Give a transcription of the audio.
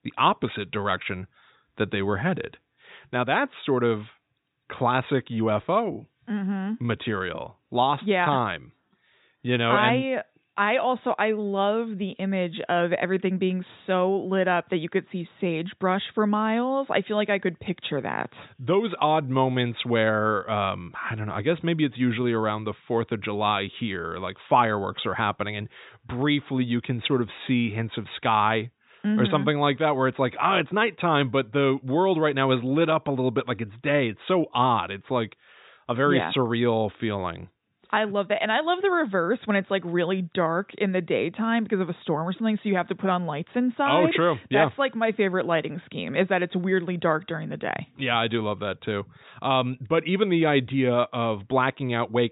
the opposite direction that they were headed. Now that's sort of classic UFO mm-hmm. material. Lost yeah. time. You know and- I I also, I love the image of everything being so lit up that you could see sagebrush for miles. I feel like I could picture that. Those odd moments where, um, I don't know, I guess maybe it's usually around the 4th of July here, like fireworks are happening, and briefly you can sort of see hints of sky mm-hmm. or something like that, where it's like, ah, oh, it's nighttime, but the world right now is lit up a little bit like it's day. It's so odd. It's like a very yeah. surreal feeling. I love that. And I love the reverse when it's like really dark in the daytime because of a storm or something. So you have to put on lights inside. Oh, true. Yeah. That's like my favorite lighting scheme, is that it's weirdly dark during the day. Yeah, I do love that too. Um, but even the idea of blacking out,